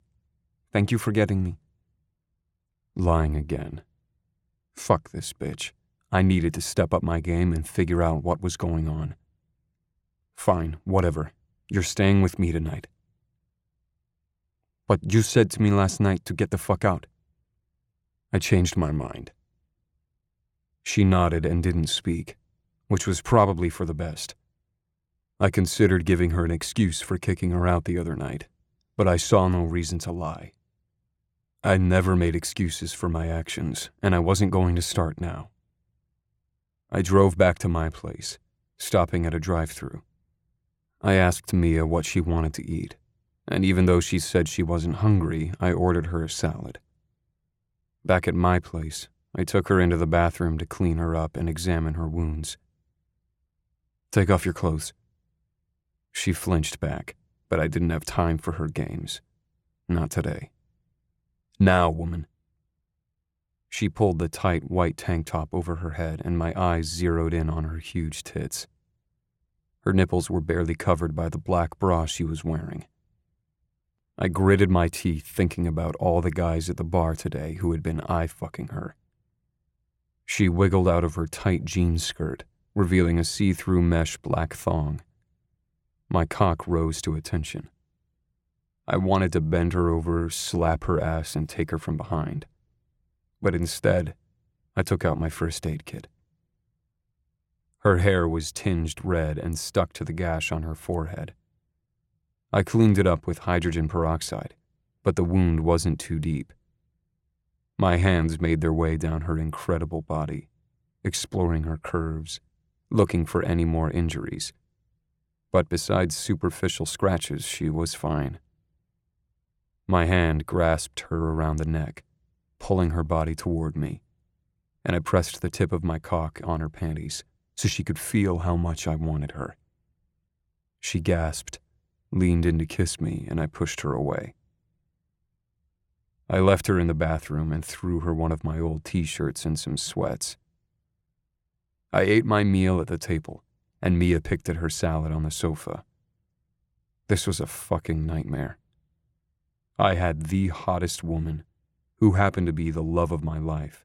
Thank you for getting me. Lying again. Fuck this bitch. I needed to step up my game and figure out what was going on. Fine, whatever. You're staying with me tonight. But you said to me last night to get the fuck out. I changed my mind. She nodded and didn't speak, which was probably for the best. I considered giving her an excuse for kicking her out the other night, but I saw no reason to lie. I never made excuses for my actions, and I wasn't going to start now. I drove back to my place, stopping at a drive through. I asked Mia what she wanted to eat, and even though she said she wasn't hungry, I ordered her a salad. Back at my place, I took her into the bathroom to clean her up and examine her wounds. Take off your clothes. She flinched back, but I didn't have time for her games. Not today. Now, woman. She pulled the tight white tank top over her head, and my eyes zeroed in on her huge tits. Her nipples were barely covered by the black bra she was wearing. I gritted my teeth, thinking about all the guys at the bar today who had been eye fucking her. She wiggled out of her tight jean skirt, revealing a see through mesh black thong. My cock rose to attention. I wanted to bend her over, slap her ass, and take her from behind. But instead, I took out my first aid kit. Her hair was tinged red and stuck to the gash on her forehead. I cleaned it up with hydrogen peroxide, but the wound wasn't too deep. My hands made their way down her incredible body, exploring her curves, looking for any more injuries. But besides superficial scratches, she was fine. My hand grasped her around the neck, pulling her body toward me, and I pressed the tip of my cock on her panties so she could feel how much I wanted her. She gasped, leaned in to kiss me, and I pushed her away. I left her in the bathroom and threw her one of my old t shirts and some sweats. I ate my meal at the table, and Mia picked at her salad on the sofa. This was a fucking nightmare. I had the hottest woman, who happened to be the love of my life,